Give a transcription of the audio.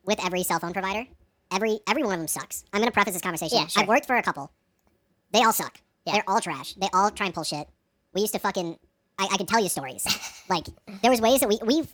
with every cell phone provider every every one of them sucks I'm gonna preface this conversation yeah sure. I've worked for a couple they all suck yeah. they're all trash they all try and pull shit we used to fucking I, I could tell you stories like there was ways that we we